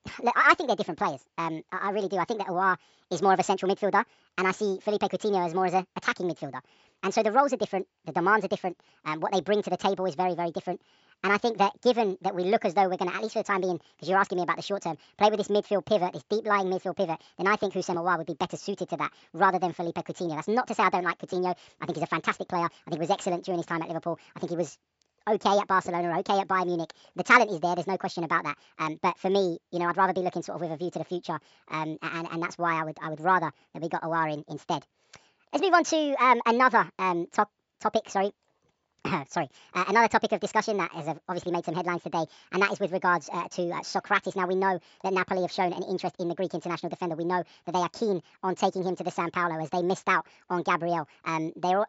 look, I think they're different players. Um, I, I really do. I think that Awa is more of a central midfielder, and I see Felipe Coutinho as more as an attacking midfielder. And so the roles are different, the demands are different. Um, what they bring to the table is very, very different. And I think that given that we look as though we're going to, at least for the time being, because you're asking me about the short term, play with this midfield pivot, this deep lying midfield pivot, then I think Hussein O'War would be better suited to that rather than Felipe Coutinho. That's not to say I don't like Coutinho. I think he's a fantastic player. I think he was excellent during his time at Liverpool. I think he was okay at Barcelona, okay at Bayern Munich. The talent is there. There's no question about that. Um, but for me, you know, I'd rather be looking sort of with a view to the future, um, and and that's why I would I would rather that we got a war in instead. Let's move on to um, another um, to- topic. Sorry, sorry, uh, another topic of discussion that has obviously made some headlines today, and that is with regards uh, to uh, Socrates. Now we know. That Napoli have shown an interest in the Greek international defender. We know that they are keen on taking him to the San Paolo as they missed out on Gabriel. Um, they are all